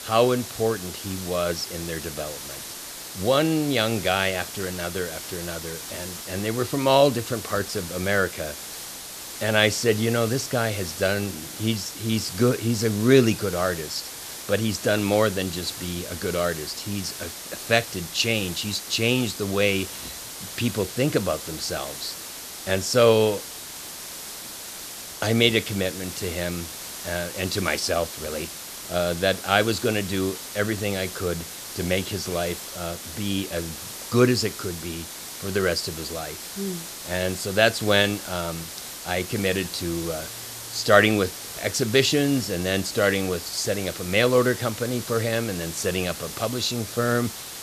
how important he was in their development one young guy after another after another and and they were from all different parts of america and i said you know this guy has done he's he's good he's a really good artist but he's done more than just be a good artist he's affected change he's changed the way people think about themselves and so i made a commitment to him uh, and to myself really uh, that I was going to do everything I could to make his life uh, be as good as it could be for the rest of his life, mm. and so that's when um, I committed to uh, starting with exhibitions, and then starting with setting up a mail order company for him, and then setting up a publishing firm,